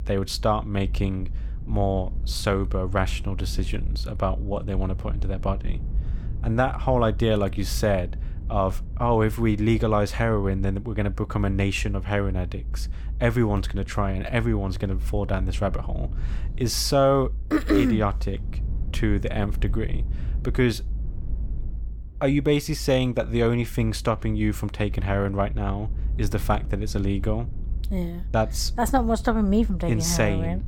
they would start making more sober rational decisions about what they want to put into their body and that whole idea like you said of oh if we legalize heroin then we're going to become a nation of heroin addicts everyone's going to try and everyone's going to fall down this rabbit hole is so idiotic to the nth degree because are you basically saying that the only thing stopping you from taking heroin right now is the fact that it's illegal yeah that's that's not what's stopping me from taking insane heroin. Yeah.